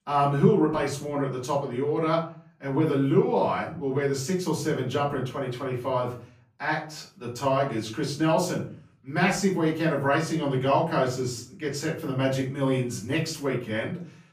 Um, who will replace Warner at the top of the order? And whether Luai will wear the six or seven jumper in 2025 at the Tigers? Chris Nelson, massive weekend of racing on the Gold Coast get set for the Magic Millions next weekend.